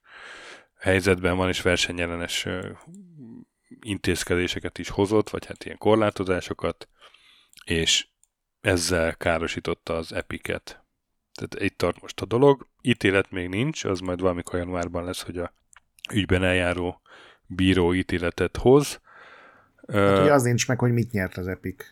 helyzetben van, is versenyellenes intézkedéseket is hozott, vagy hát ilyen korlátozásokat, és ezzel károsította az epiket. Tehát itt tart most a dolog. Ítélet még nincs, az majd valamikor januárban lesz, hogy a ügyben eljáró bíró ítéletet hoz. Az nincs meg, hogy mit nyert az EPIK,